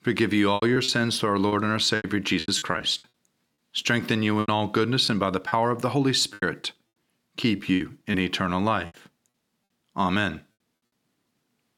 forgive you all your sins to our lord and our saviour jesus christ strengthen you in all goodness and by the power of the holy spirit keep you in eternal life. Amen.